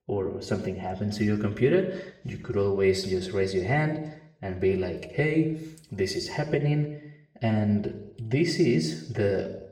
or, or something happens to your computer, you could always just raise your hand and be like, "Hey, this is happening," and this is the